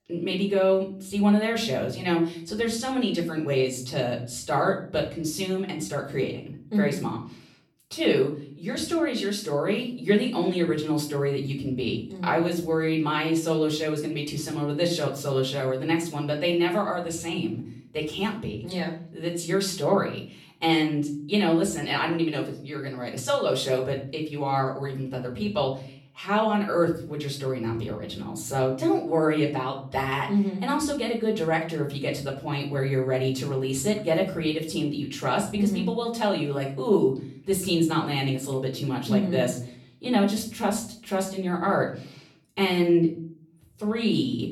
maybe go see one of their shows you know so there's so many different ways to start but consume and start creating very mm-hmm. small Two, your story is your story. You're the only original story that you can be. Mm-hmm. I was worried my solo show was going to be too similar to this show, solo show or the next one, but they never are the same. They can't be. Yeah. That's your story. And, you know, listen, and I don't even know if it's, you're going to write a solo show, but if you are, or even with other people how on earth would your story not be original so don't worry about that mm-hmm. and also get a good director if you get to the point where you're ready to release it get a creative team that you trust because mm-hmm. people will tell you like ooh this scene's not landing it's a little bit too much mm-hmm. like this you know just trust trust in your art and three